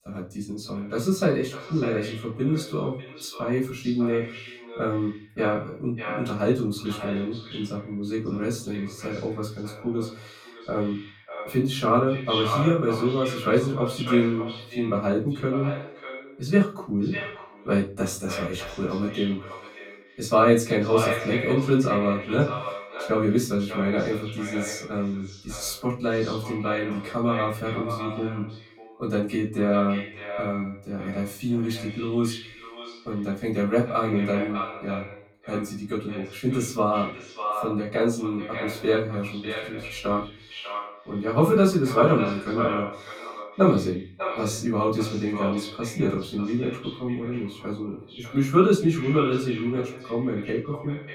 hat diesen Song. Das ist halt echt cool. Weil so verbindest du auch zwei verschiedene ähm, ja un- Unterhaltungsrichtungen in Sachen Musik und Wrestling. Das ist halt auch was ganz Cooles. Ähm, finde ich schade, aber hier bei sowas, ich weiß nicht, ob sie den Film behalten können. Es wäre cool, weil das, das war echt cool. Auch mit dem, es war jetzt kein House of Black Entrance, aber ne, ich glaube, ihr wisst, was ich meine. Einfach dieses ähm, dieses Spotlight auf den beiden, die Kamera fährt um sie rum und dann geht der ähm, der ja, der Film richtig los und dann fängt der Rap an und dann ja halten sie die Gürtel hoch. Ich finde, es war von der ganzen Atmosphäre her schon richtig richtig stark. Und ja, hoffe, dass sie das weitermachen können, aber na, mal sehen, was überhaupt jetzt mit den ganz passiert, ob sie ein Rematch bekommen oder nicht. Also, ich, mich würde es nicht wundern, wenn sie ein Rematch bekommen beim Pay-Per-View.